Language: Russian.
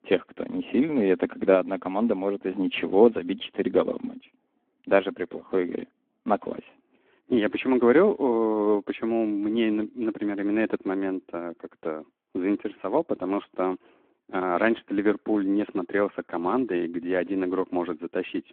тех, кто не сильный, это когда одна команда может из ничего забить 4 гола в матч. Даже при плохой игре. На классе. Не, я почему говорю, почему мне, например, именно этот момент как-то заинтересовал, потому что раньше-то Ливерпуль не смотрелся командой, где один игрок может